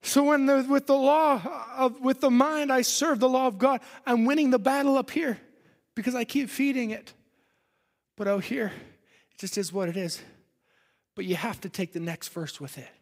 So, when the, with the law, of, with the mind, I serve the law of God, I'm winning the battle up here because I keep feeding it. But out here, it just is what it is. But you have to take the next verse with it.